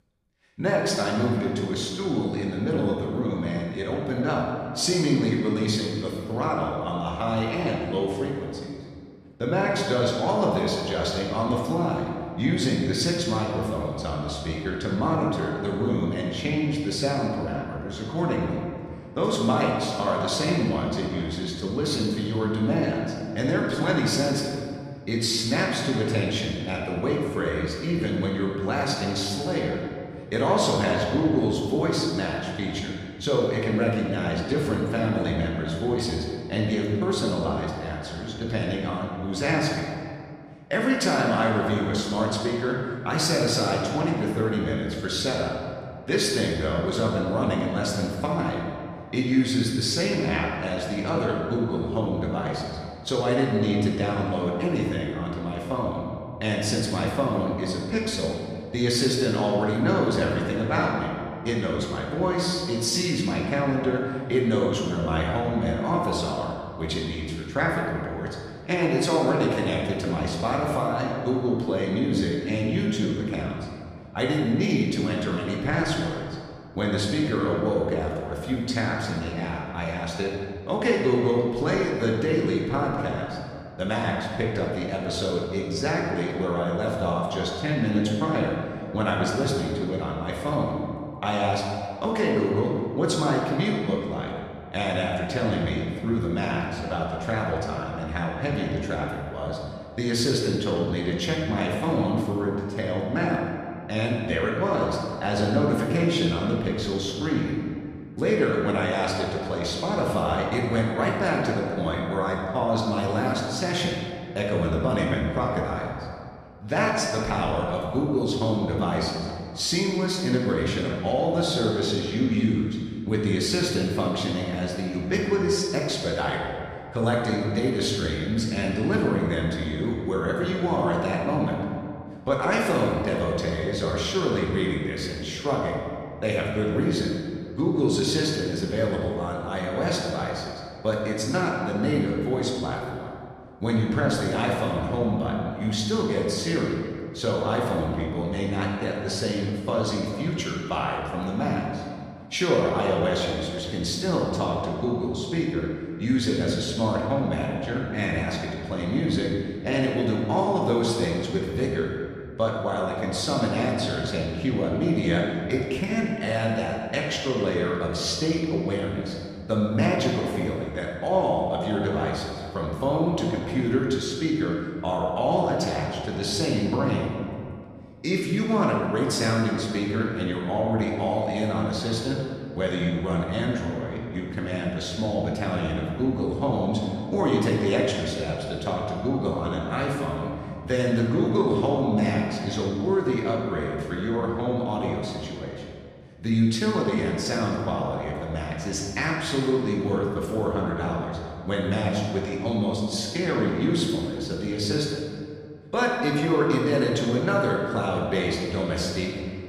Next, I moved it to a stool in the middle of the room and it opened up, seemingly releasing the throttle on the high and low frequencies. The Max does all of this adjusting on the fly, using the six microphones on the speaker to monitor the room and change the sound parameters accordingly. Those mics are the same ones it uses to listen for your demands, and they're plenty sensitive. It snaps to attention at the wake phrase even when you're blasting Slayer. It also has Google's Voice Match feature, so it can recognize different family members' voices and give personalized answers depending on who's asking. Every time I review a smart speaker, I set aside 20 to 30 minutes for setup. This thing though was up and running in less than 5. It uses the same app as the other Google Home devices, so I didn't need to download anything onto my phone. And since my phone is a pixel, the assistant already knows everything about me. It knows my voice, it sees my calendar, it knows where my home and office are, which it needs for traffic reports, and it's already connected to my Spotify, Google Play Music, and YouTube accounts. I didn't need to enter any passwords. When the speaker awoke after a few taps in the app, I asked it, OK, Google, play the daily podcast the max picked up the episode exactly where i left off just 10 minutes prior when i was listening to it on my phone i asked okay google what's my commute look like and after telling me through the max about the travel time and how heavy the traffic was the assistant told me to check my phone for a detailed map and there it was as a notification on the pixel screen Later when I asked it to play Spotify, it went right back to the point where I'd paused my last session, Echo and the Bunnymen crocodiles. That's the power of Google's home devices, seamless integration of all the services you use with the assistant functioning as the ubiquitous expediter, collecting data streams and delivering them to you wherever you are at that moment. But iPhone devotees are surely reading this and shrugging. They have good reason. Google's Assistant is available on iOS devices, but it's not the native voice platform. When you press the iPhone Home button, you still get Siri, so iPhone people may not get the same fuzzy future vibe from the Macs. Sure, iOS users can still talk to Google's speaker, use it as a smart home manager, and ask it to play music, and it will do all of those things with vigor. But while it can summon answers and queue up media, it can't add that extra layer of state awareness, the magical feeling that all of your devices, from phone to computer to speaker, are all attached to the same brain. If you want a great sounding speaker and you're already all in on assistant, whether you run Android, you command a small battalion of Google Homes, or you take the extra steps to talk to Google on an iPhone, then the Google Home Max is a worthy upgrade for your home audio situation. The utility and sound quality of the Max is absolutely worth the $400 when matched with the almost scary usefulness of the Assistant. But if you're indebted to another cloud based domestique,